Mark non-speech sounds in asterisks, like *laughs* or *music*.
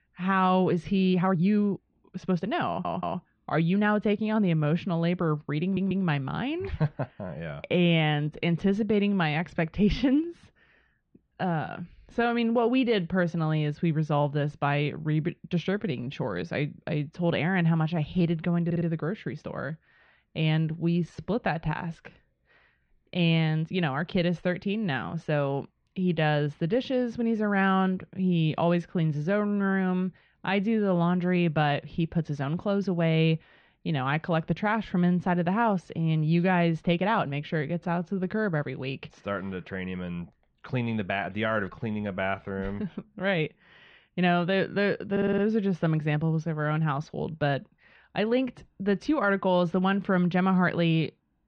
how is he how are you supposed to know are you now taking on the emotional labor of reading my mind *laughs* yeah. and anticipating my expectations uh, so i mean what we did personally is we resolved this by redistributing chores I, I told aaron how much i hated going to the grocery store and we split that task and you know our kid is 13 now so he does the dishes when he's around he always cleans his own room i do the laundry but he puts his own clothes away you know i collect the trash from inside of the house and you guys take it out and make sure it gets out to the curb every week starting to train him in cleaning the bath the art of cleaning a bathroom *laughs* right you know the, the those are just some examples of our own household but i linked the two articles the one from gemma hartley